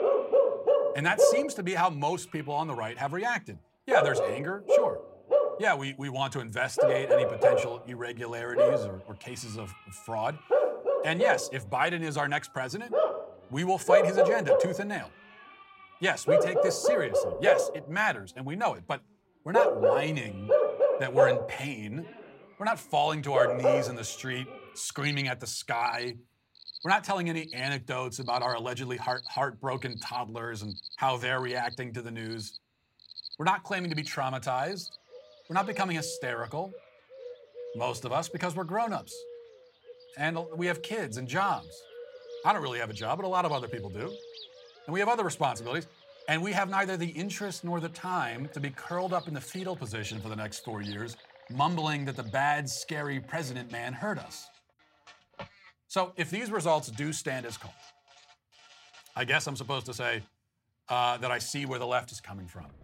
and that seems to be how most people on the right have reacted. yeah, there's anger, sure. yeah, we, we want to investigate any potential irregularities or, or cases of, of fraud. and yes, if biden is our next president, we will fight his agenda tooth and nail. yes, we take this seriously. yes, it matters, and we know it. but we're not whining that we're in pain. we're not falling to our knees in the street screaming at the sky. we're not telling any anecdotes about our allegedly heart, heartbroken toddlers and how they're reacting to the news we're not claiming to be traumatized we're not becoming hysterical most of us because we're grown-ups and we have kids and jobs i don't really have a job but a lot of other people do and we have other responsibilities and we have neither the interest nor the time to be curled up in the fetal position for the next four years mumbling that the bad scary president man hurt us so if these results do stand as cult i guess i'm supposed to say uh, that I see where the left is coming from